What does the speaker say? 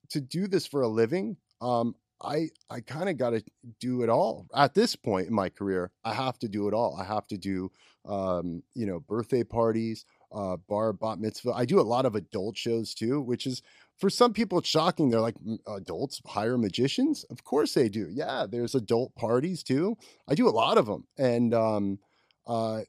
to do this for a living, um I I kind of got to do it all at this point in my career. I have to do it all. I have to do um you know birthday parties uh bar bot mitzvah i do a lot of adult shows too which is for some people it's shocking they're like adults hire magicians of course they do yeah there's adult parties too i do a lot of them and um uh